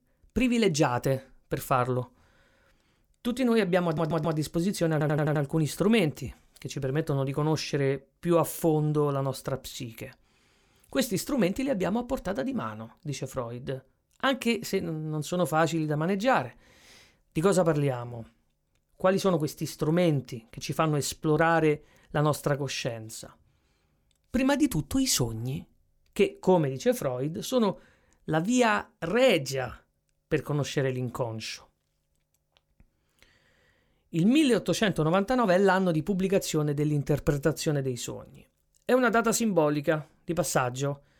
privilegiate per farlo. Tutti noi abbiamo a disposizione alcuni strumenti che ci permettono di conoscere più a fondo la nostra psiche. Questi strumenti li abbiamo a portata di mano, dice Freud, anche se non sono facili da maneggiare. Di cosa parliamo? Quali sono questi strumenti che ci fanno esplorare la nostra coscienza? Prima di tutto i sogni, che, come dice Freud, sono la via regia per conoscere l'inconscio. Il 1899 è l'anno di pubblicazione dell'interpretazione dei sogni. È una data simbolica di passaggio.